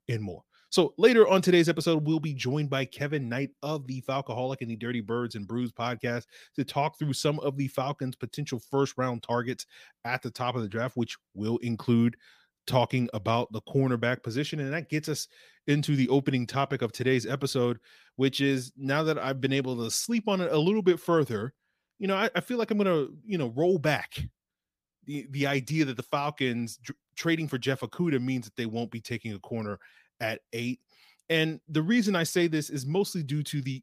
and more. So later on today's episode, we'll be joined by Kevin Knight of the Falconolic and the Dirty Birds and Brews podcast to talk through some of the Falcons' potential first-round targets at the top of the draft, which will include talking about the cornerback position. And that gets us into the opening topic of today's episode, which is now that I've been able to sleep on it a little bit further, you know, I, I feel like I'm gonna, you know, roll back the the idea that the Falcons tr- trading for Jeff Okuda means that they won't be taking a corner. At eight. And the reason I say this is mostly due to the